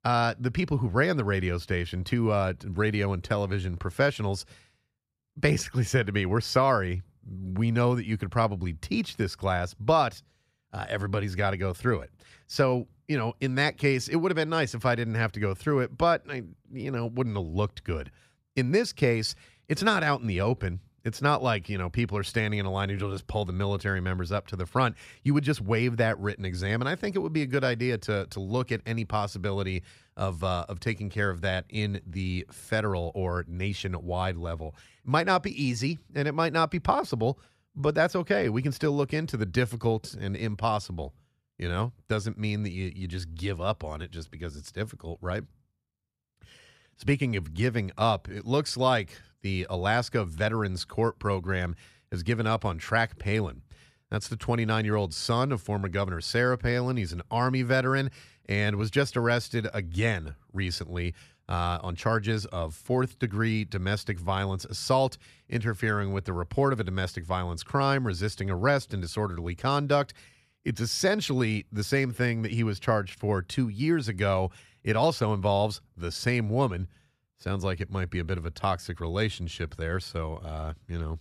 the people who ran the radio station, two uh, radio and television professionals. Basically, said to me, We're sorry. We know that you could probably teach this class, but uh, everybody's got to go through it. So, you know, in that case, it would have been nice if I didn't have to go through it, but I, you know, wouldn't have looked good. In this case, it's not out in the open it's not like you know people are standing in a line you will just pull the military members up to the front you would just waive that written exam and i think it would be a good idea to, to look at any possibility of, uh, of taking care of that in the federal or nationwide level it might not be easy and it might not be possible but that's okay we can still look into the difficult and impossible you know doesn't mean that you, you just give up on it just because it's difficult right Speaking of giving up, it looks like the Alaska Veterans Court Program has given up on Track Palin. That's the 29 year old son of former Governor Sarah Palin. He's an Army veteran and was just arrested again recently uh, on charges of fourth degree domestic violence assault, interfering with the report of a domestic violence crime, resisting arrest, and disorderly conduct. It's essentially the same thing that he was charged for two years ago it also involves the same woman sounds like it might be a bit of a toxic relationship there so uh, you know